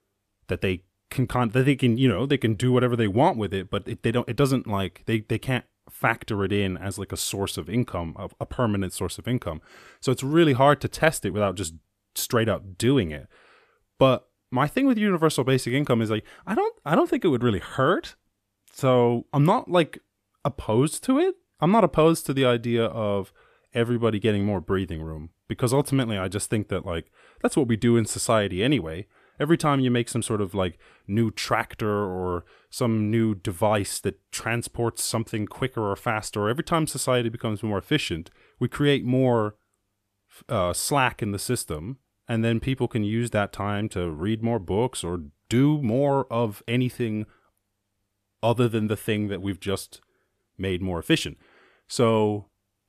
that they can con- that they can you know they can do whatever they want with it but it, they don't it doesn't like they, they can't factor it in as like a source of income a, a permanent source of income so it's really hard to test it without just straight up doing it but my thing with universal basic income is like i don't i don't think it would really hurt so i'm not like opposed to it I'm not opposed to the idea of everybody getting more breathing room because ultimately I just think that, like, that's what we do in society anyway. Every time you make some sort of like new tractor or some new device that transports something quicker or faster, every time society becomes more efficient, we create more uh, slack in the system, and then people can use that time to read more books or do more of anything other than the thing that we've just made more efficient. So